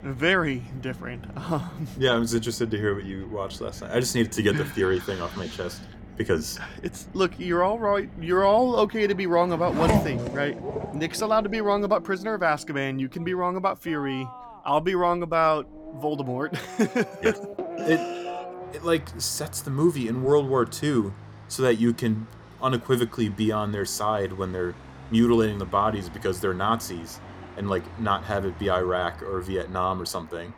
very different. Um, yeah, I was interested to hear what you watched last night. I just needed to get the Fury thing off my chest because it's look. You're all right. You're all okay to be wrong about one thing, right? Nick's allowed to be wrong about Prisoner of Azkaban. You can be wrong about Fury. I'll be wrong about Voldemort. yes. it, it like sets the movie in World War II so that you can. Unequivocally, be on their side when they're mutilating the bodies because they're Nazis, and like not have it be Iraq or Vietnam or something